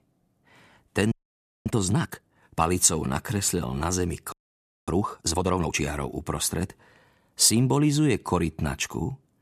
Tento znak palicou nakreslil na zemi kruh s vodorovnou čiarou uprostred, symbolizuje korytnačku